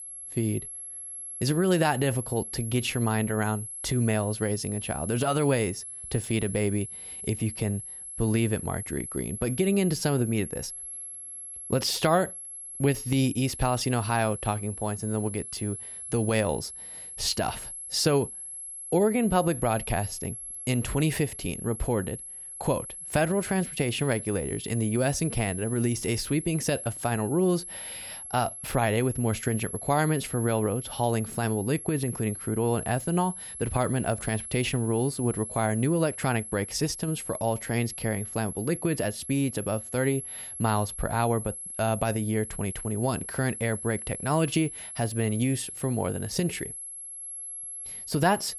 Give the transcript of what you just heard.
feed. Is it really that difficult to get your mind around two males raising a child? There's other ways to feed a baby if you can believe it, Marjorie Green. But getting into some of the meat of this, let's start with the East Palestine, Ohio talking points, and then we'll get to the whales stuff. So, Oregon Public Broadcasting in 2015 reported. Quote, Federal transportation regulators in the U.S. and Canada released a sweeping set of final rules uh, Friday with more stringent requirements for railroads hauling flammable liquids, including crude oil and ethanol. The Department of Transportation rules would require new electronic brake systems for all trains carrying flammable liquids at speeds above 30 miles per hour. But by the year 2021, current air brake technology has been in use for more than a century. So that's